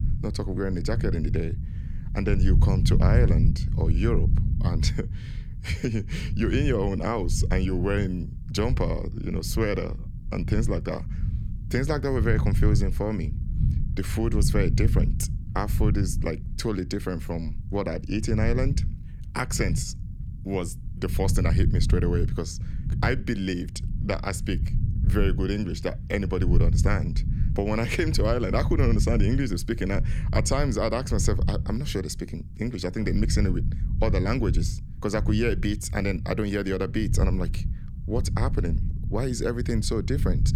Not talk of wearing a jacket in the day. And then you come to Ireland or Europe and you're in your own house and you're wearing jumper, you know, sweater and things like that. Things like that were very confusing for me. The food was very different. Our food is like totally different from what I'd eat in Ireland. Accents was the first thing that hit me straight away because I believed that I speak very good English that anybody would understand. But when I came to Ireland, I couldn't understand the English they were speaking. I, at times I'd ask myself, I, I'm not sure they're speaking English. I think they're mixing it with other languages. Because I could hear a beat and then I don't hear the other beats. And I'm like, what's happening? Why is everything so different?